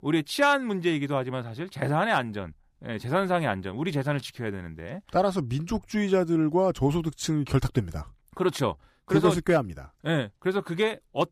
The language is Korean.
우리의 치안 문제이기도 하지만 사실 재산의 안전, 재산상의 안전, 우리 재산을 지켜야 되는데 따라서 민족주의자들과 저소득층이 결탁됩니다. 그렇죠. 그래서 예, 네, 그래서 그게